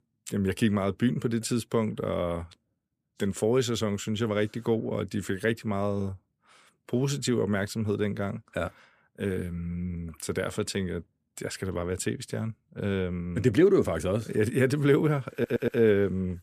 jamen, jeg kiggede meget i byen på det tidspunkt, og den forrige sæson synes jeg var rigtig god, og de fik rigtig meget positiv opmærksomhed dengang. Ja. Øhm, så derfor tænkte jeg, jeg skal da bare være tv-stjerne. Øhm, men det blev du jo faktisk også. Ja, ja det blev jeg. Øhm,